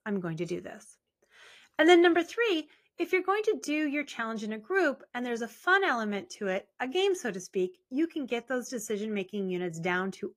I'm going to do this. And then number three, if you're going to do your challenge in a group and there's a fun element to it, a game, so to speak, you can get those decision-making units down to